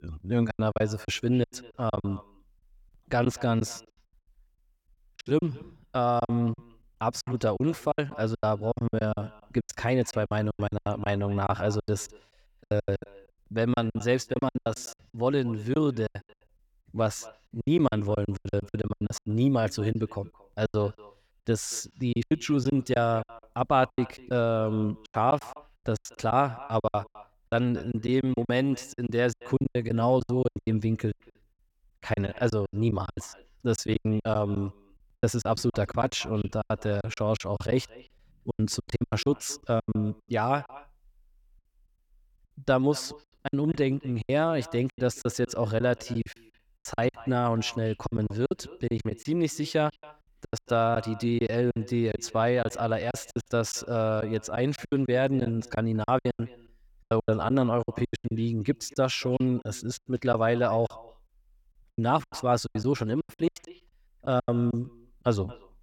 in irgendeiner Weise verschwindet. Ähm, ganz, ganz schlimm. Ähm, absoluter Unfall. Also da brauchen wir, gibt es keine zwei Meinungen meiner Meinung nach. Also das, äh, wenn man, selbst wenn man das wollen würde, was niemand wollen würde, würde man das niemals so hinbekommen. Also das, die Shitshu sind ja abartig ähm, scharf, das ist klar, aber dann in dem Moment, in der Sekunde, genau so, in dem Winkel, keine, also niemals. Deswegen, ähm, das ist absoluter Quatsch und da hat der Schorsch auch recht. Und zum Thema Schutz, ähm, ja, da muss ein Umdenken her. Ich denke, dass das jetzt auch relativ zeitnah und schnell kommen wird, bin ich mir ziemlich sicher dass da die DL und DL2 als allererstes das äh, jetzt einführen werden. In Skandinavien äh, oder in anderen europäischen Ligen gibt es das schon. Es ist mittlerweile auch im Nachwuchs war es sowieso schon immer Pflicht. Ähm, also